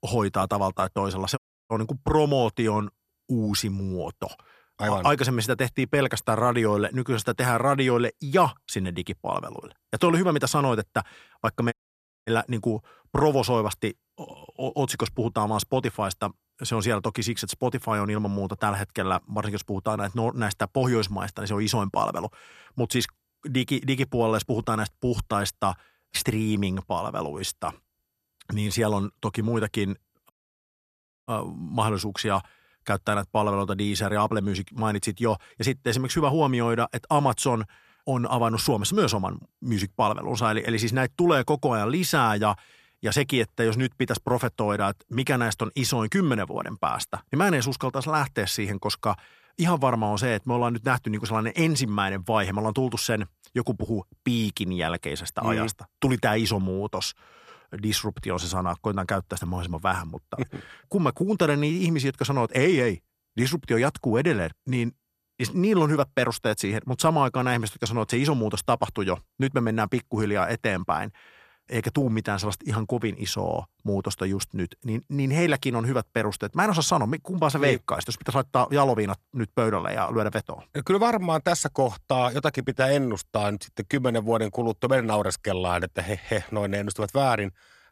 hoitaa tavalla tai toisella. Se on niin kuin promotion uusi muoto. Aivan. Aikaisemmin sitä tehtiin pelkästään radioille, nykyään sitä tehdään radioille ja sinne digipalveluille. Ja tuo oli hyvä, mitä sanoit, että vaikka meillä niin kuin provosoivasti otsikossa puhutaan vaan Spotifysta, se on siellä toki siksi, että Spotify on ilman muuta tällä hetkellä, varsinkin jos puhutaan näitä, näistä pohjoismaista, niin se on isoin palvelu. Mutta siis digipuolella, puhutaan näistä puhtaista streaming-palveluista, niin siellä on toki muitakin mahdollisuuksia. Käyttäjät näitä palveluita Deezer ja Apple Music, mainitsit jo, ja sitten esimerkiksi hyvä huomioida, että Amazon on avannut Suomessa myös oman Music-palvelunsa, eli, eli siis näitä tulee koko ajan lisää, ja, ja sekin, että jos nyt pitäisi profetoida, että mikä näistä on isoin kymmenen vuoden päästä, niin mä en edes uskaltaisi lähteä siihen, koska ihan varma on se, että me ollaan nyt nähty niin kuin sellainen ensimmäinen vaihe, me ollaan tultu sen, joku puhuu piikin jälkeisestä mm. ajasta, tuli tämä iso muutos disruptio on se sana, koitan käyttää sitä mahdollisimman vähän, mutta kun mä kuuntelen niitä ihmisiä, jotka sanoo, että ei, ei, disruptio jatkuu edelleen, niin, niin Niillä on hyvät perusteet siihen, mutta samaan aikaan nämä ihmiset, jotka sanoo, että se iso muutos tapahtui jo, nyt me mennään pikkuhiljaa eteenpäin, eikä tule mitään sellaista ihan kovin isoa muutosta just nyt, niin, niin heilläkin on hyvät perusteet. Mä en osaa sanoa, kumpaa se veikkaa, mm. sitten, jos pitäisi laittaa jaloviinat nyt pöydälle ja lyödä vetoa. Kyllä varmaan tässä kohtaa jotakin pitää ennustaa nyt sitten kymmenen vuoden kuluttua. Meidän naureskellaan, että he, he, noin ne väärin.